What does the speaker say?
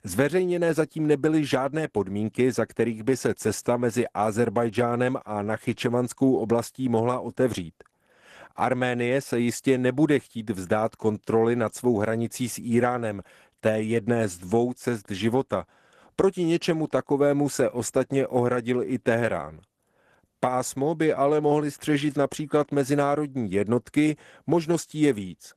Zveřejněné zatím nebyly žádné podmínky, za kterých by se cesta mezi Azerbajdžánem a Nachyčevanskou oblastí mohla otevřít. Arménie se jistě nebude chtít vzdát kontroly nad svou hranicí s Íránem, té jedné z dvou cest života. Proti něčemu takovému se ostatně ohradil i Teherán. Pásmo by ale mohly střežit například mezinárodní jednotky, možností je víc.